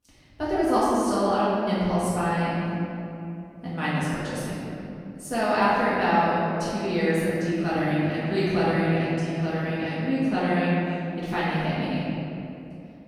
but there was also still a lot of impulse buying and mindless purchasing. So, after about Two years of decluttering and recluttering and decluttering and recluttering, it finally hit me